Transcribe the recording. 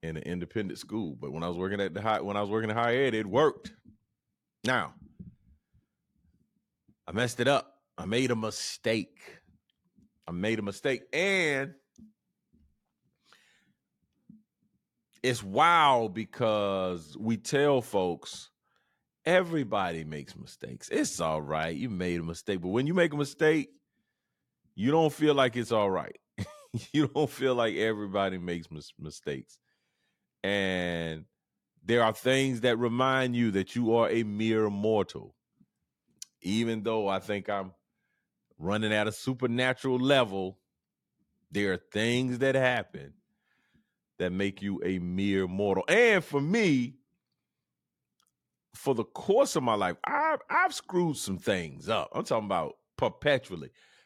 in an independent school but when i was working at the high when i was working at high ed it worked now i messed it up I made a mistake. I made a mistake. And it's wild because we tell folks everybody makes mistakes. It's all right. You made a mistake. But when you make a mistake, you don't feel like it's all right. you don't feel like everybody makes mis- mistakes. And there are things that remind you that you are a mere mortal. Even though I think I'm. Running at a supernatural level, there are things that happen that make you a mere mortal. And for me, for the course of my life, I've, I've screwed some things up. I'm talking about perpetually.